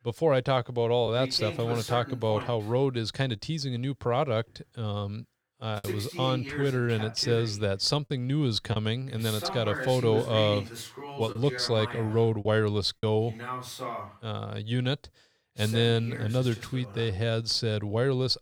before I talk about all of that stuff, I want to talk about how Rode is kind of teasing a new product. Um, I was on Twitter and it says that something new is coming. And then it's got a photo of. What looks like a road Wireless Go uh, unit, and then another tweet they had said wireless